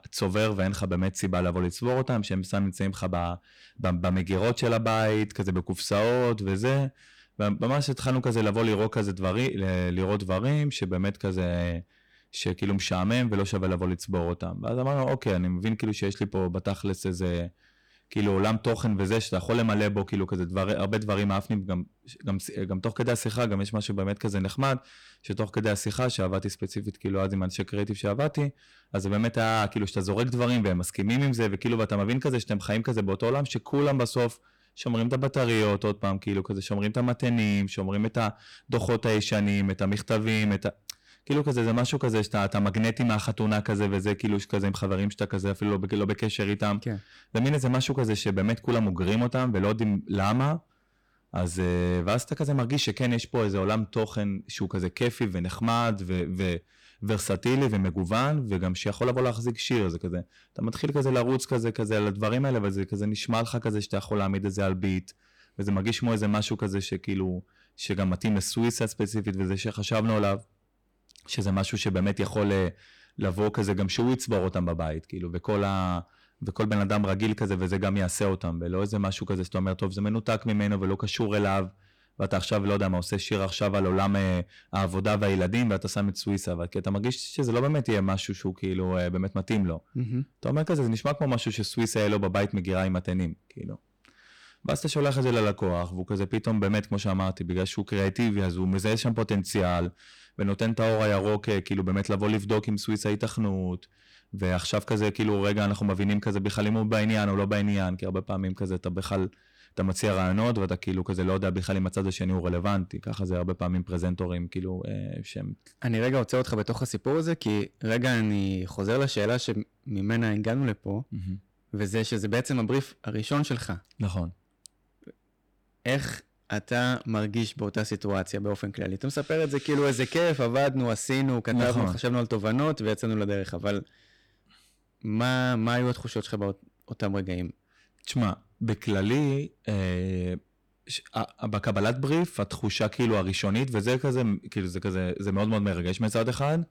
צובר ואין לך באמת סיבה לבוא לצבור אותם, שהם סתם נמצאים לך במגירות של הבית, כזה בקופסאות וזה. וממש התחלנו כזה לבוא לראו כזה דברי, לראות דברים שבאמת כזה, שכאילו משעמם ולא שווה לבוא לצבור אותם. ואז אמרנו, אוקיי, אני מבין כאילו שיש לי פה בתכלס איזה... כאילו עולם תוכן וזה, שאתה יכול למלא בו כאילו כזה, דבר, הרבה דברים מעפנים, גם, גם, גם, גם תוך כדי השיחה, גם יש משהו באמת כזה נחמד, שתוך כדי השיחה שעבדתי ספציפית, כאילו, אז עם אנשי קריטיב שעבדתי, אז זה באמת היה, כאילו, שאתה זורק דברים והם מסכימים עם זה, וכאילו, ואתה מבין כזה שאתם חיים כזה באותו עולם, שכולם בסוף שומרים את הבטריות, עוד פעם, כאילו, כזה שומרים את המתנים שומרים את הדוחות הישנים, את המכתבים, את ה... כאילו כזה, זה משהו כזה שאתה אתה מגנטי מהחתונה כזה וזה, כאילו שאתה עם חברים שאתה כזה, אפילו לא, לא בקשר איתם. כן. ומין, זה מין איזה משהו כזה שבאמת כולם מוגרים אותם ולא יודעים למה, אז... ואז אתה כזה מרגיש שכן, יש פה איזה עולם תוכן שהוא כזה כיפי ונחמד וורסטילי ו- ו- ומגוון, וגם שיכול לבוא להחזיק שיר אז זה כזה. אתה מתחיל כזה לרוץ כזה כזה על הדברים האלה, וזה כזה נשמע לך כזה שאתה יכול להעמיד את זה על ביט, וזה מרגיש כמו איזה משהו כזה שכאילו, שגם מתאים לסוו שזה משהו שבאמת יכול לבוא כזה, גם שהוא יצבור אותם בבית, כאילו, וכל, ה... וכל בן אדם רגיל כזה, וזה גם יעשה אותם, ולא איזה משהו כזה, זאת אומרת, טוב, זה מנותק ממנו ולא קשור אליו, ואתה עכשיו, לא יודע מה, עושה שיר עכשיו על עולם העבודה והילדים, ואתה שם את סוויסה, ואתה, כי אתה מרגיש שזה לא באמת יהיה משהו שהוא כאילו באמת מתאים לו. Mm-hmm. אתה אומר כזה, זה נשמע כמו משהו שסוויסה היה לו בבית מגירה עם מתאנים, כאילו. ואז אתה שולח את זה ללקוח, והוא כזה פתאום, באמת, כמו שאמרתי, בגלל שהוא קריאטיבי, אז הוא, ונותן את האור הירוק, כאילו, באמת לבוא לבדוק עם סוויס תכנות, ועכשיו כזה, כאילו, רגע, אנחנו מבינים כזה בכלל אם הוא בעניין או לא בעניין, כי הרבה פעמים כזה אתה בכלל, אתה מציע רעיונות, ואתה כאילו כזה, לא יודע בכלל אם הצד השני הוא רלוונטי. ככה זה הרבה פעמים פרזנטורים, כאילו, שהם... אני רגע עוצר אותך בתוך הסיפור הזה, כי רגע, אני חוזר לשאלה שממנה הגענו לפה, mm-hmm. וזה שזה בעצם הבריף הראשון שלך. נכון. איך... אתה מרגיש באותה סיטואציה באופן כללי. אתה מספר את זה כאילו, איזה כיף, עבדנו, עשינו, כתבנו, נכון. חשבנו על תובנות ויצאנו לדרך, אבל מה, מה היו התחושות שלך באותם באות, רגעים? תשמע, בכללי, בקבלת אה, בריף, התחושה כאילו הראשונית, וזה כזה, כאילו, זה כזה, זה מאוד מאוד מרגש מצד אחד.